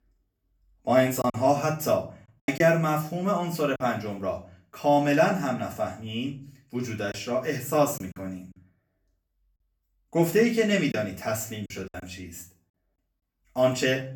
با انسان ها حتی اگر مفهوم عنصر پنجم را کاملا هم نفهمیم وجودش را احساس می کنیم گفته ای که نمیدانی تسلیم شدن چیست آنچه